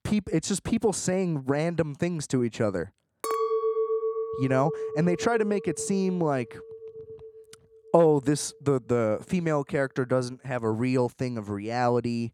people it's just people saying random things to each other you know and they try to make it seem like oh this the, the female character doesn't have a real thing of reality